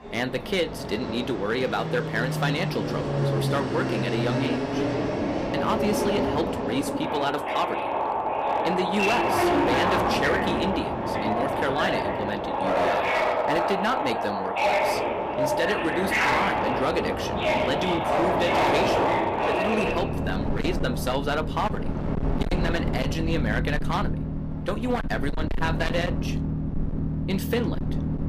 And the kids didn't need to worry about their parents' financial troubles or start working at a young age. And obviously it helped raise people out of poverty. In the US, a band of Cherokee Indians in North Carolina implemented UBI, and it did not make them work less. Instead, it reduced crime and drug addiction and led to improved education. It literally helped them raise themselves out of poverty. Giving them an edge in the American economy. Don't you want everyone to have that edge? In Finland,